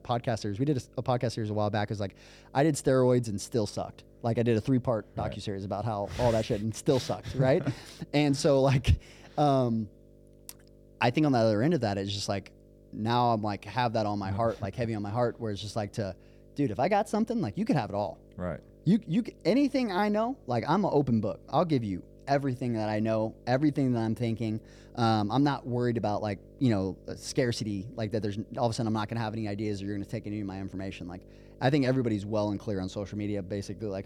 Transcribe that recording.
podcast series. We did a, a podcast series a while back it was like I did steroids and still sucked. Like I did a three-part right. docu series about how all that shit and still sucked. right? And so like um I think on the other end of that it's just like now I'm like, have that on my heart, like heavy on my heart where it's just like to dude, if I got something like you could have it all right. You, you, anything I know, like I'm an open book. I'll give you everything that I know, everything that I'm thinking. Um, I'm not worried about like, you know, uh, scarcity, like that there's all of a sudden I'm not going to have any ideas or you're going to take any of my information. Like I think everybody's well and clear on social media, basically